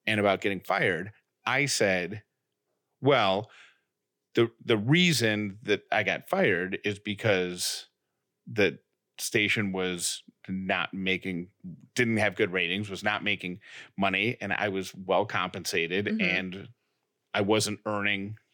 and about getting fired, I said well the the reason that I got fired is because the station was not making didn't have good ratings, was not making money, and I was well compensated, mm-hmm. and I wasn't earning